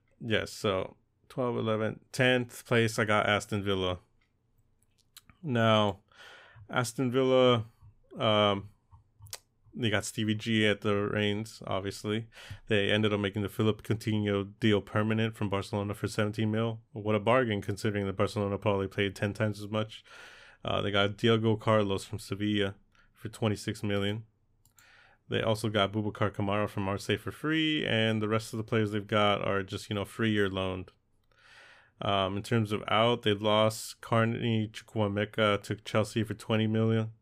yes yeah, so 12 11 10th place i got aston villa now aston villa um they got Stevie G at the reins. Obviously, they ended up making the Philip Coutinho deal permanent from Barcelona for 17 mil. What a bargain, considering that Barcelona probably played 10 times as much. Uh, they got Diego Carlos from Sevilla for 26 million. They also got Boubacar Camaro from Marseille for free, and the rest of the players they've got are just you know free year loaned. Um, in terms of out, they lost Carney Chukwemeka to Chelsea for 20 million.